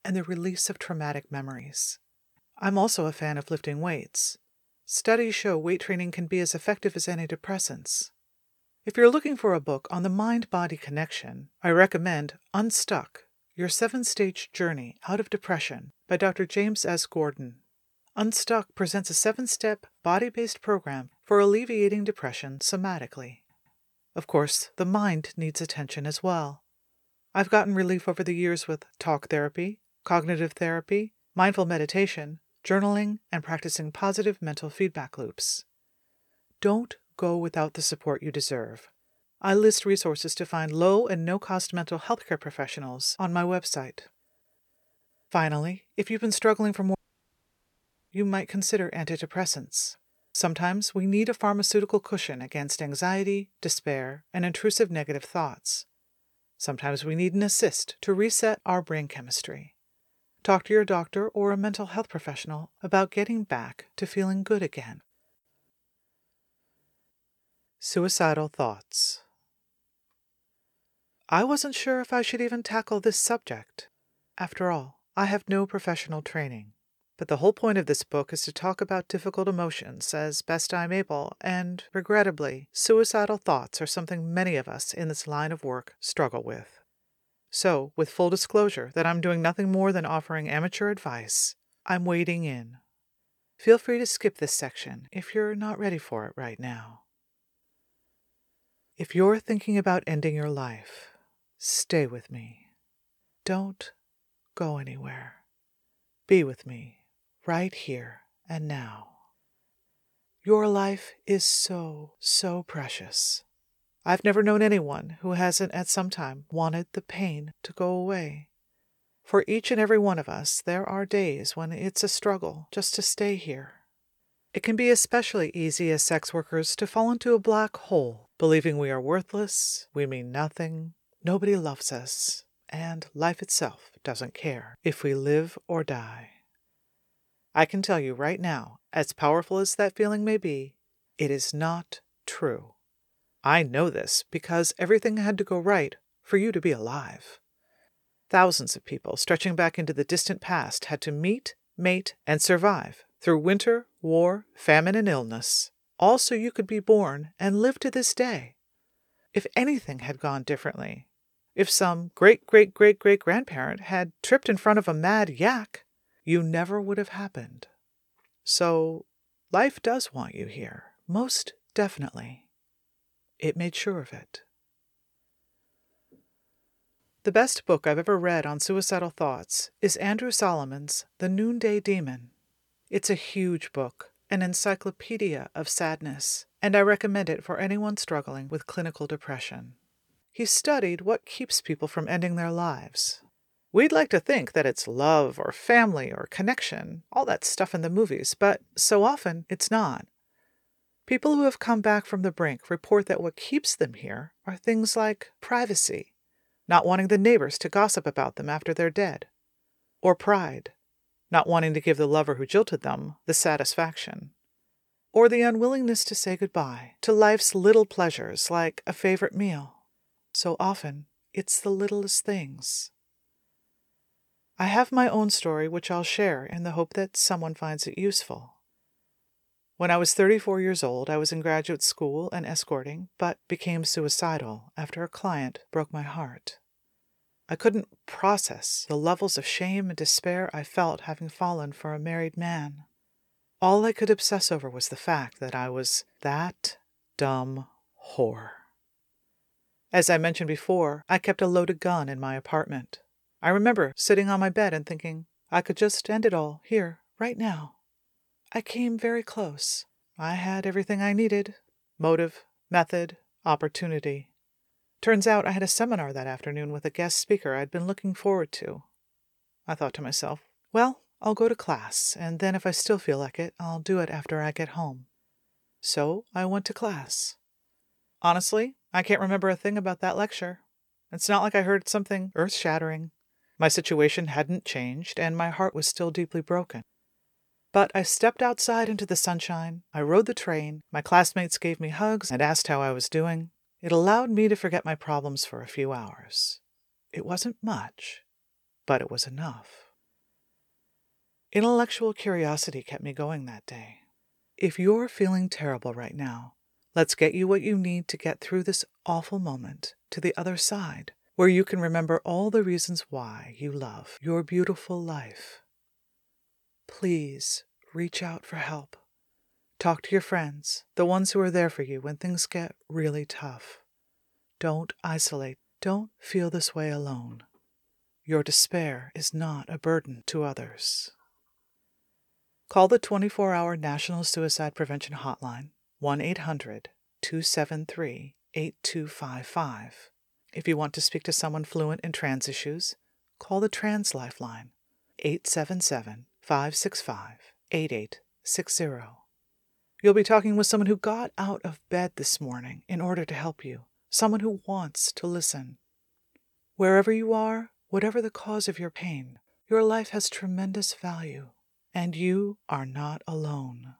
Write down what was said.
and the release of traumatic memories. I'm also a fan of lifting weights. Studies show weight training can be as effective as antidepressants. If you're looking for a book on the mind body connection, I recommend Unstuck Your Seven Stage Journey Out of Depression by Dr. James S. Gordon. Unstuck presents a seven step body based program for alleviating depression somatically. Of course, the mind needs attention as well. I've gotten relief over the years with talk therapy, cognitive therapy, mindful meditation, journaling, and practicing positive mental feedback loops. Don't go without the support you deserve. I list resources to find low and no cost mental health care professionals on my website. Finally, if you've been struggling for more you might consider antidepressants. Sometimes we need a pharmaceutical cushion against anxiety, despair, and intrusive negative thoughts. Sometimes we need an assist to reset our brain chemistry. Talk to your doctor or a mental health professional about getting back to feeling good again. Suicidal Thoughts I wasn't sure if I should even tackle this subject. After all, I have no professional training, but the whole point of this book is to talk about difficult emotions as best I'm able, and regrettably, suicidal thoughts are something many of us in this line of work struggle with. So, with full disclosure that I'm doing nothing more than offering amateur advice, I'm wading in. Feel free to skip this section if you're not ready for it right now. If you're thinking about ending your life, stay with me. Don't Go anywhere. Be with me, right here and now. Your life is so, so precious. I've never known anyone who hasn't, at some time, wanted the pain to go away. For each and every one of us, there are days when it's a struggle just to stay here. It can be especially easy as sex workers to fall into a black hole, believing we are worthless, we mean nothing, nobody loves us. And life itself doesn't care if we live or die. I can tell you right now, as powerful as that feeling may be, it is not true. I know this because everything had to go right for you to be alive. Thousands of people stretching back into the distant past had to meet, mate, and survive through winter, war, famine, and illness, all so you could be born and live to this day. If anything had gone differently, if some great, great, great, great grandparent had tripped in front of a mad yak, you never would have happened. So, life does want you here, most definitely. It made sure of it. The best book I've ever read on suicidal thoughts is Andrew Solomon's The Noonday Demon. It's a huge book, an encyclopedia of sadness, and I recommend it for anyone struggling with clinical depression. He studied what keeps people from ending their lives. We'd like to think that it's love or family or connection, all that stuff in the movies, but so often it's not. People who have come back from the brink report that what keeps them here are things like privacy, not wanting the neighbors to gossip about them after they're dead, or pride, not wanting to give the lover who jilted them the satisfaction, or the unwillingness to say goodbye to life's little pleasures like a favorite meal. So often, it's the littlest things. I have my own story, which I'll share in the hope that someone finds it useful. When I was 34 years old, I was in graduate school and escorting, but became suicidal after a client broke my heart. I couldn't process the levels of shame and despair I felt having fallen for a married man. All I could obsess over was the fact that I was that dumb whore. As I mentioned before, I kept a loaded gun in my apartment. I remember sitting on my bed and thinking, I could just end it all here, right now. I came very close. I had everything I needed motive, method, opportunity. Turns out I had a seminar that afternoon with a guest speaker I'd been looking forward to. I thought to myself, well, I'll go to class, and then if I still feel like it, I'll do it after I get home. So I went to class. Honestly, I can't remember a thing about that lecture. It's not like I heard something earth shattering. My situation hadn't changed and my heart was still deeply broken. But I stepped outside into the sunshine. I rode the train. My classmates gave me hugs and asked how I was doing. It allowed me to forget my problems for a few hours. It wasn't much, but it was enough. Intellectual curiosity kept me going that day. If you're feeling terrible right now, Let's get you what you need to get through this awful moment to the other side where you can remember all the reasons why you love your beautiful life. Please reach out for help. Talk to your friends, the ones who are there for you when things get really tough. Don't isolate, don't feel this way alone. Your despair is not a burden to others. Call the 24 hour National Suicide Prevention Hotline. One eight hundred two seven three eight two five five. If you want to speak to someone fluent in trans issues, call the Trans Lifeline eight seven seven five six five eight eight six zero. You'll be talking with someone who got out of bed this morning in order to help you. Someone who wants to listen. Wherever you are, whatever the cause of your pain, your life has tremendous value, and you are not alone.